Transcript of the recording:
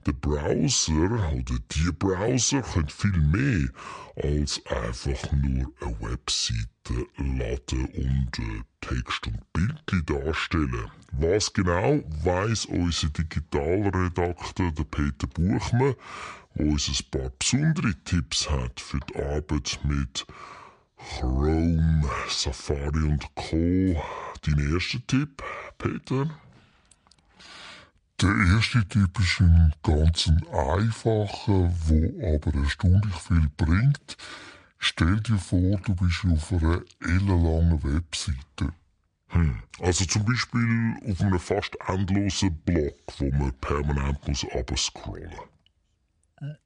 der Browser oder die Browser können viel mehr als einfach nur eine Webseite laden und äh, Text und Bild darstellen. Was genau, weiss unser Digitalredakteur, der Peter Buchmann, der uns ein paar besondere Tipps hat für die Arbeit mit Chrome, Safari und Co. Dein erster Tipp, Peter? Der erste Tipp ist ein ganz einfacher, der aber stündlich viel bringt. Stell dir vor, du bist auf einer ellenlangen Webseite. Hm. Also zum Beispiel auf einem fast endlosen Blog, wo man permanent aber scrollen muss.